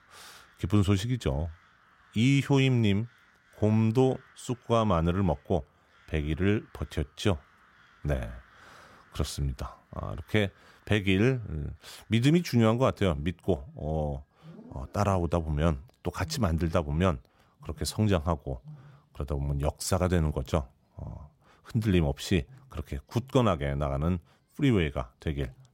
기쁜 소식이죠. 이효임님, 곰도 쑥과 마늘을 먹고 100일을 버텼죠. 네. 그렇습니다. 아, 이렇게 100일, 믿음이 중요한 것 같아요. 믿고, 어, 어, 따라오다 보면 또 같이 만들다 보면 그렇게 성장하고 그러다 보면 역사가 되는 거죠. 어, 흔들림 없이 그렇게 굳건하게 나가는 프리웨이가 되길